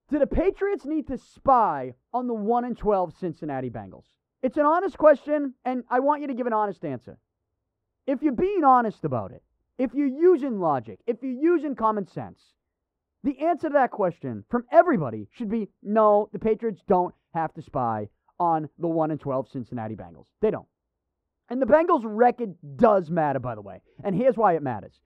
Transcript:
Do the Patriots need to spy on the 1 in 12 Cincinnati Bengals? It's an honest question, and I want you to give an honest answer. If you're being honest about it, if you're using logic, if you're using common sense, the answer to that question from everybody should be no, the Patriots don't have to spy on the 1 in 12 Cincinnati Bengals. They don't. And the Bengals' record does matter, by the way. And here's why it matters